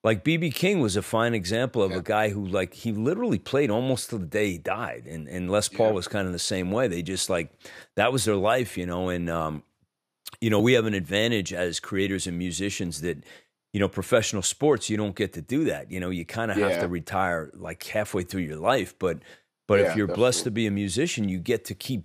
like bb king was a fine example of yeah. a guy who like he literally played almost to the day he died and, and Les paul yeah. was kind of the same way they just like that was their life you know and um, you know, we have an advantage as creators and musicians that, you know, professional sports, you don't get to do that. You know, you kind of yeah. have to retire like halfway through your life. But, but yeah, if you're blessed true. to be a musician, you get to keep